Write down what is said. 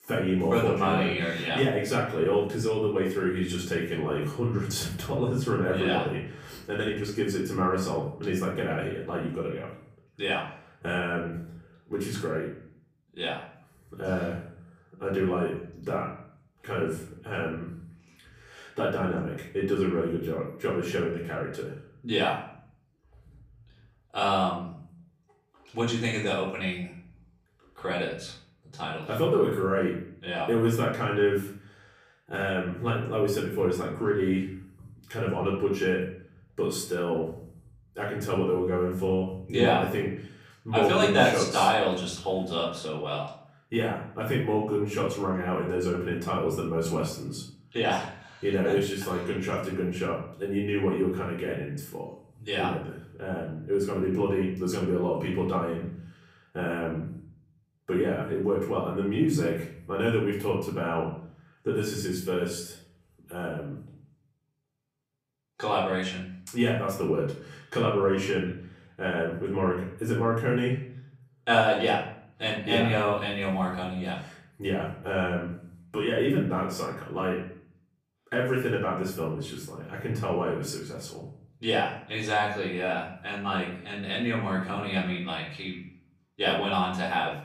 fame or for fortune, the money or or, yeah. yeah exactly because all, all the way through he's just taking like hundreds of dollars from everybody yeah. and then he just gives it to marisol and he's like get out of here like you've got to go yeah um which is great yeah uh i do like that kind of um that dynamic. It does a really good job, job of showing the character. Yeah. Um what did you think of the opening credits? The titles. I thought they were great. Yeah. It was that kind of um like like we said before, it's like gritty, kind of on a budget, but still I can tell what they were going for. Yeah. yeah I think more I feel like that shots, style just holds up so well. Yeah. I think more gunshots rang out in those opening titles than most Westerns. Yeah. You know, it was just like gunshot after gunshot, and you knew what you were kind of getting into for. Yeah, you know, the, um, it was going to be bloody. There is going to be a lot of people dying. Um, but yeah, it worked well. And the music—I know that we've talked about that. This is his first um, collaboration. Yeah, that's the word—collaboration uh, with Morricone. is it Morricone? Uh, yeah, and yeah. Ennio, Ennio Morricone. Yeah, yeah. Um, but yeah, even that psycho like. Everything about this film is just like, I can tell why it was successful. Yeah, exactly. Yeah. And like, and Ennio Morricone, I mean, like he, yeah, went on to have